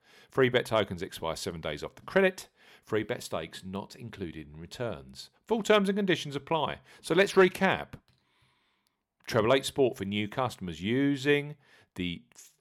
Free bet tokens expire seven days off the credit. Free bet stakes not included in returns. Full terms and conditions apply. So let's recap. 8 Sport for new customers using the